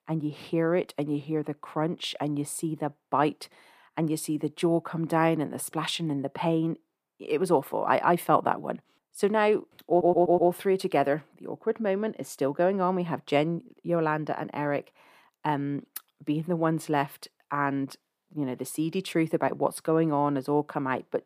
and you hear it, and you hear the crunch, and you see the bite, and you see the jaw come down, and the splashing, and the pain. It was awful. I I felt that one. So now all three are together. The awkward moment is still going on. We have Jen, Yolanda, and Eric, um, being the ones left, and you know the seedy truth about what's going on has all come out. But